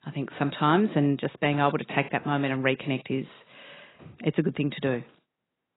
I think sometimes, and just being able to take that moment and reconnect is it's a good thing to do.